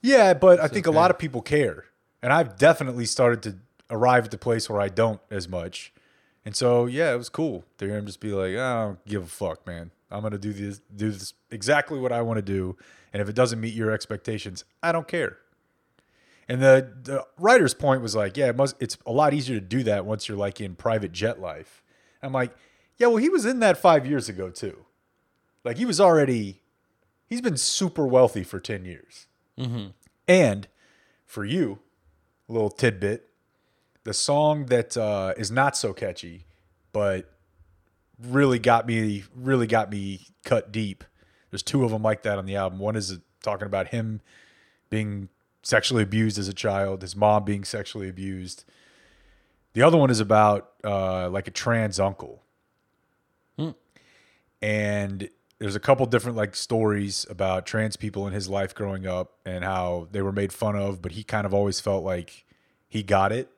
yeah but it's i think okay. a lot of people care and i've definitely started to arrive at the place where i don't as much and so yeah it was cool to hear him just be like i oh, don't give a fuck man i'm gonna do this do this exactly what i want to do and if it doesn't meet your expectations i don't care and the, the writer's point was like yeah it must, it's a lot easier to do that once you're like in private jet life i'm like yeah well he was in that five years ago too like he was already he's been super wealthy for ten years mm-hmm. and for you Little tidbit. The song that uh, is not so catchy, but really got me, really got me cut deep. There's two of them like that on the album. One is talking about him being sexually abused as a child, his mom being sexually abused. The other one is about uh, like a trans uncle. Hmm. And there's a couple different like stories about trans people in his life growing up and how they were made fun of but he kind of always felt like he got it